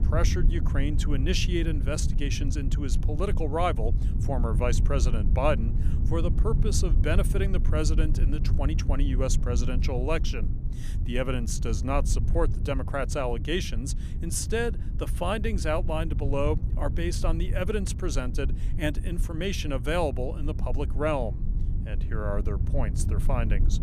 pressured Ukraine to initiate investigations into his political rival, former Vice President Biden, for the purpose of benefiting the president in the 2020 U.S. presidential election. The evidence does not support the Democrats' allegations. Instead, the findings outlined below are based on the evidence presented and information available in the public realm. And here are their points, their findings.